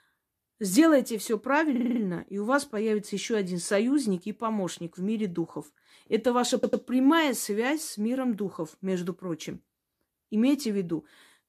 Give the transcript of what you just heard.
Сделайте все правильно, и у вас появится еще один союзник и помощник в мире духов. Это ваша прямая связь с миром духов, между прочим. Имейте в виду,